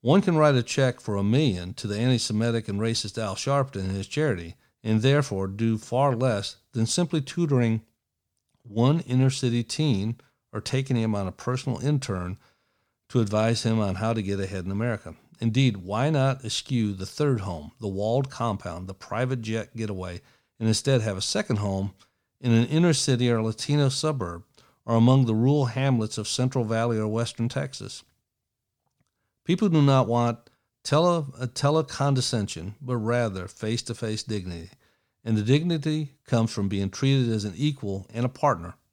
One can write a check for a million to the anti Semitic and racist Al Sharpton and his charity, and therefore do far less than simply tutoring one inner city teen or taking him on a personal intern to advise him on how to get ahead in america. indeed, why not eschew the third home, the walled compound, the private jet getaway, and instead have a second home in an inner city or latino suburb or among the rural hamlets of central valley or western texas? people do not want tele condescension, but rather face to face dignity. and the dignity comes from being treated as an equal and a partner,